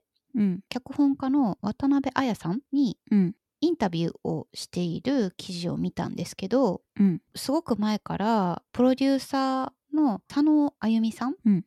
、うん、脚本家の渡辺綾さんに、うん、インタビューをしている記事を見たんですけど、うん、すごく前からプロデューサーの佐野あゆみさんっ